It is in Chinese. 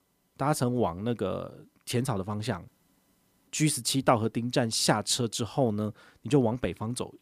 搭乘往那个浅草的方向。G 十七道和丁站下车之后呢，你就往北方走